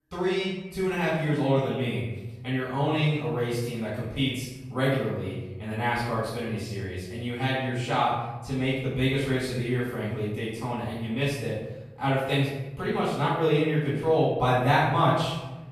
three, two and a half years older than me, and you're owning a race team that competes regularly in the NASCAR Xfinity series, and you had your shot to make the biggest race of the year, frankly, Daytona, and you missed it out of things pretty much not really in your control by that much